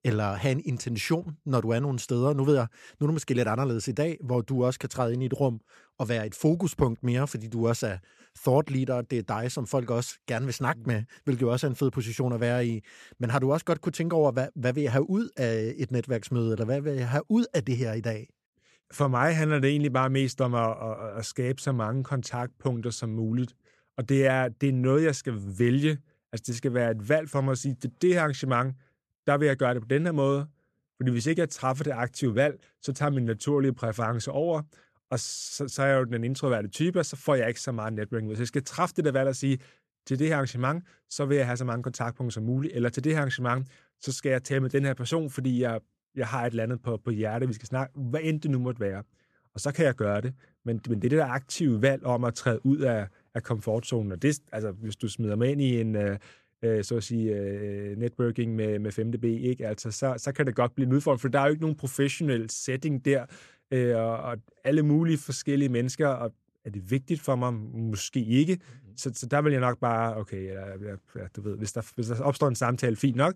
eller have en intention, når du er nogle steder? Nu ved jeg, nu er det måske lidt anderledes i dag, hvor du også kan træde ind i et rum og være et fokuspunkt mere, fordi du også er thought leader, det er dig, som folk også gerne vil snakke med, hvilket jo også er en fed position at være i. Men har du også godt kunne tænke over, hvad, hvad vil jeg have ud af et netværksmøde, eller hvad vil jeg have ud af det her i dag? For mig handler det egentlig bare mest om at, at skabe så mange kontaktpunkter som muligt, og det er, det er noget, jeg skal vælge. Altså, det skal være et valg for mig at sige, til det her arrangement, der vil jeg gøre det på den her måde. Fordi hvis ikke jeg træffer det aktive valg, så tager min naturlige præference over, og så, så, er jeg jo den introverte type, og så får jeg ikke så meget netværk Så jeg skal træffe det der valg og sige, til det her arrangement, så vil jeg have så mange kontaktpunkter som muligt, eller til det her arrangement, så skal jeg tale med den her person, fordi jeg, jeg, har et eller andet på, på hjertet, vi skal snakke, hvad end det nu måtte være. Og så kan jeg gøre det. Men, men det er det der aktive valg om at træde ud af, af komfortzonen. Altså hvis du smider mig ind i en øh, så at sige øh, networking med med db ikke? Altså så, så kan det godt blive udfordring, for der er jo ikke nogen professionel setting der. Øh, og, og alle mulige forskellige mennesker, og er det vigtigt for mig måske ikke. Mm. Så, så der vil jeg nok bare okay, ja, ja, du ved, hvis, der, hvis der opstår en samtale, fint nok.